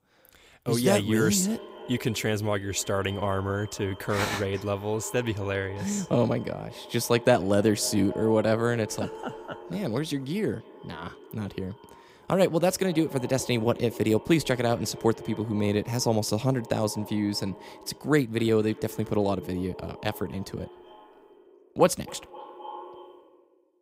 oh yeah, you're really it? you can transmog your starting armor to current raid levels. That'd be hilarious. Oh mm-hmm. my gosh, just like that leather suit or whatever, and it's like, man, where's your gear? nah not here all right well that's going to do it for the destiny what if video please check it out and support the people who made it It has almost 100,000 views and it's a great video they definitely put a lot of video uh, effort into it what's next